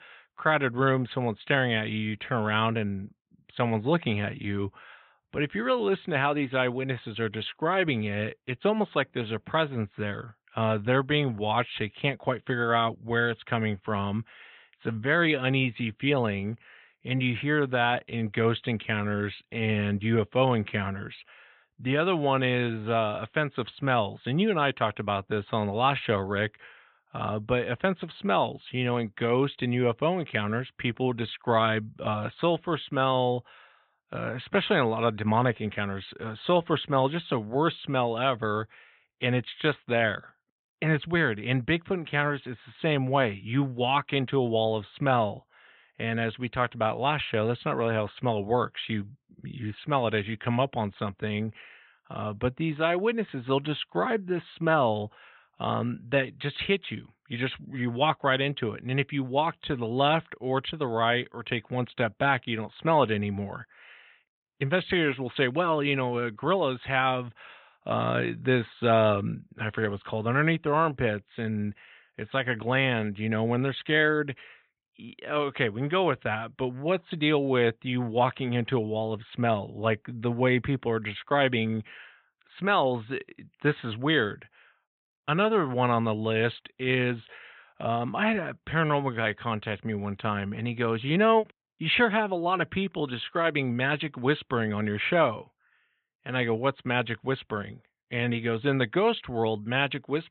crowded room, someone's staring at you, you turn around and someone's looking at you but if you really listen to how these eyewitnesses are describing it it's almost like there's a presence there uh, they're being watched they can't quite figure out where it's coming from it's a very uneasy feeling and you hear that in ghost encounters and ufo encounters the other one is uh, offensive smells and you and i talked about this on the last show rick uh, but offensive smells you know in ghost and ufo encounters people describe uh, sulfur smell uh, especially in a lot of demonic encounters, uh, sulfur smell just the worst smell ever, and it's just there, and it's weird. In bigfoot encounters, it's the same way. You walk into a wall of smell, and as we talked about last show, that's not really how smell works. You you smell it as you come up on something, uh, but these eyewitnesses they'll describe this smell um, that just hit you. You just you walk right into it, and if you walk to the left or to the right or take one step back, you don't smell it anymore investigators will say well you know gorillas have uh, this um, i forget what's called underneath their armpits and it's like a gland you know when they're scared okay we can go with that but what's the deal with you walking into a wall of smell like the way people are describing smells this is weird another one on the list is um, i had a paranormal guy contact me one time and he goes you know you sure have a lot of people describing magic whispering on your show. And I go, what's magic whispering? And he goes, in the ghost world, magic